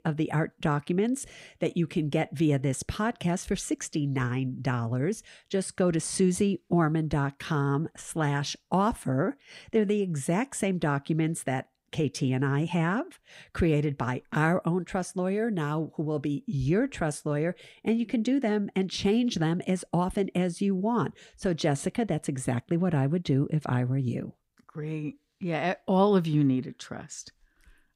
documents that you can get via this podcast for sixty-nine dollars. Just go to susieorman.com/slash-offer. They're the exact same documents that. KT and I have created by our own trust lawyer now who will be your trust lawyer and you can do them and change them as often as you want. So Jessica, that's exactly what I would do if I were you. Great. Yeah, all of you need a trust.